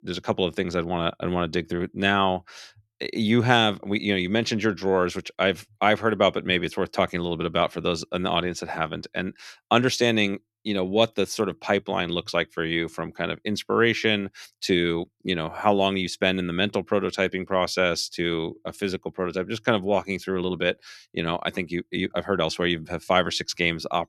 there's a couple of things I'd want to, i want to dig through. Now you have, we, you know, you mentioned your drawers, which I've, I've heard about, but maybe it's worth talking a little bit about for those in the audience that haven't and understanding, you know, what the sort of pipeline looks like for you from kind of inspiration to, you know, how long you spend in the mental prototyping process to a physical prototype, just kind of walking through a little bit. You know, I think you, you I've heard elsewhere, you have five or six games